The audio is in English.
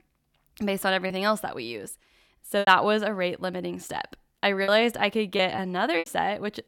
based on everything else that we use. So that was a rate limiting step. I realized I could get another set, which